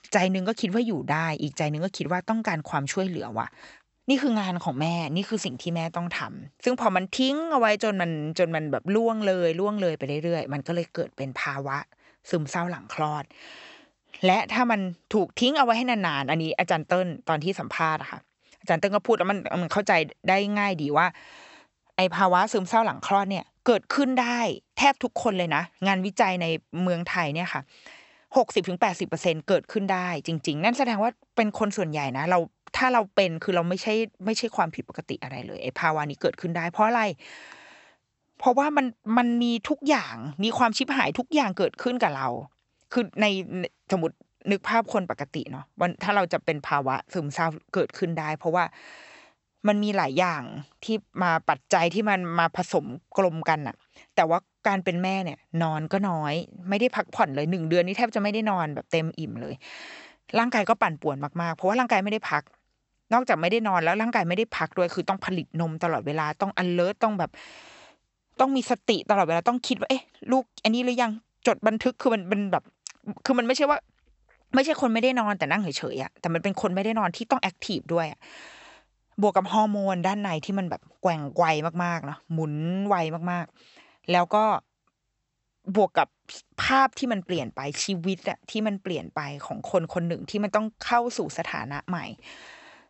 ใจนึงก็คิดว่าอยู่ได้อีกใจนึงก็คิดว่าต้องการความช่วยเหลือว่ะนี่คืองานของแม่นี่คือสิ่งที่แม่ต้องทําซึ่งพอมันทิ้งเอาไว้จนมันจนมันแบบล่วงเลยล่วงเลยไปเรื่อยๆมันก็เลยเกิดเป็นภาวะซึมเศร้าหลังคลอดและถ้ามันถูกทิ้งเอาไว้ให้นานอันนี้อาจารย์เติ้ลตอนที่สัมภาษณ์อะค่ะอาจารย์เติ้ลก็พูดแล้วมันมันเข้าใจได้ง่ายดีว่าไอ้ภาวะซึมเศร้าหลังคลอดเนี่ยเกิดขึ้นได้แทบทุกคนเลยนะงานวิจัยในเมืองไทยเนี่ยค่ะกสิบถึงแปดสิบเปอร์เซ็นเกิดขึ้นได้จริงๆนั่นแสดงว่าเป็นคนส่วนใหญ่นะเราถ้าเราเป็นคือเราไม่ใช่ไม่ใช่ความผิดปกติอะไรเลยไอ้ภาวะนี้เกิดขึ้นได้เพราะอะไรเพราะว่ามันมันมีทุกอย่างมีความชิบหายทุกอย่างเกิดขึ้นกับเราคือในสมุดนึกภาพคนปกติเนาะวันถ้าเราจะเป็นภาวะซึมเศร้าเกิดขึ้นได้เพราะว่ามันมีหลายอย่างที่มาปัจจัยที่มันมาผสมกลมกันน่ะแต่ว่าการเป็นแม่เนี่ยนอนก็น้อยไม่ได้พักผ่อนเลยหนึ่งเดือนนี้แทบจะไม่ได้นอนแบบเต็มอิ่มเลยร่างกายก็ปั่นป่วนมากๆเพราะว่าร่างกายไม่ได้พักนอกจากไม่ได้นอนแล้วร่างกายไม่ได้พักด้วยคือต้องผลิตนมตลอดเวลาต้องอันเลิศต้องแบบต้องมีสติตลอดเวลาต้องคิดว่าเอ๊ะลูกอันนี้หรือยังจดบันทึกคือมันเป็นแบบคือมันไม่ใช่ว่าไม่ใช่คนไม่ได้นอนแต่นั่งเฉยๆอ่ะแต่มันเป็นคนไม่ได้นอนที่ต้องแอคทีฟด้วยบวกกับฮอร์โมนด้านในที่มันแบบแกว่งไกวมากๆเนาะหมุนไวมากๆแล้วก็บวกกับภาพที่มันเปลี่ยนไปชีวิตอะที่มันเปลี่ยนไปของคนคนหนึ่งที่มันต้องเข้าสู่สถานะใหม